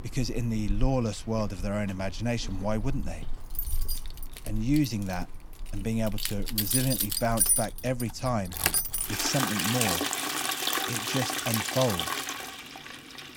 because in the lawless world of their own imagination, why wouldn't they? And using that and being able to resiliently bounce back every time with something more. It just unfolds,